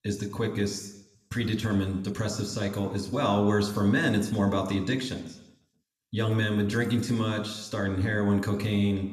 is the quickest. Predetermined depressive cycle as well. Whereas for men, it's more about the addictions. Young men with drinking too much, starting heroin, cocaine,